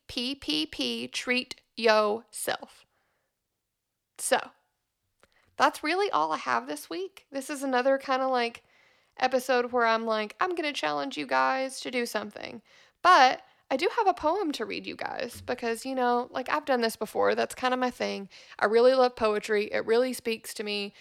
P P P treat yo self. So that's really all I have this week. This is another kind of like episode where I'm like I'm gonna challenge you guys to do something, but. I do have a poem to read you guys because you know, like I've done this before, that's kind of my thing. I really love poetry. It really speaks to me.